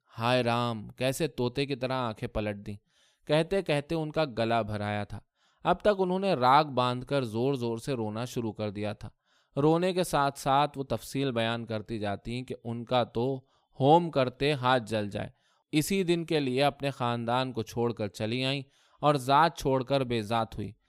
ہائے رام کیسے توتے کی طرح آنکھیں پلٹ دیں کہتے کہتے ان کا گلا بھرایا تھا اب تک انہوں نے راگ باندھ کر زور زور سے رونا شروع کر دیا تھا رونے کے ساتھ ساتھ وہ تفصیل بیان کرتی جاتی کہ ان کا تو ہوم کرتے ہاتھ جل جائے اسی دن کے لیے اپنے خاندان کو چھوڑ کر چلی آئی اور ذات چھوڑ کر بے ذات ہوئی